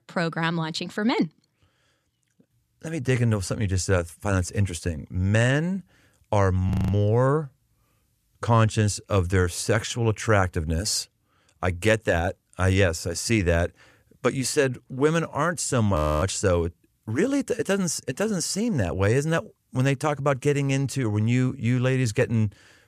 program launching for men. Let me dig into something you just said. Uh, find that's interesting. Men are more conscious of their sexual attractiveness. I get that. I, yes, I see that. But you said women aren't so much. So it, really it, it doesn't, it doesn't seem that way. Isn't that when they talk about getting into, when you, you ladies getting